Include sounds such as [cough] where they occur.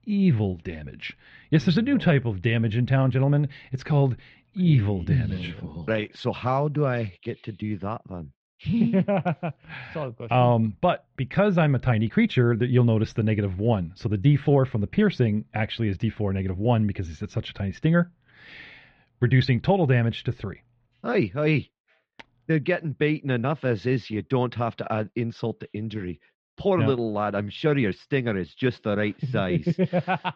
Evil damage. Yes, there's a new type of damage in town, gentlemen. It's called evil damage. Right. So how do I get to do that then? [laughs] [laughs] um but because i'm a tiny creature that you'll notice the negative one so the d4 from the piercing actually is d4 negative one because it's such a tiny stinger reducing total damage to three hey hey they're getting beaten enough as is you don't have to add insult to injury poor no. little lad i'm sure your stinger is just the right size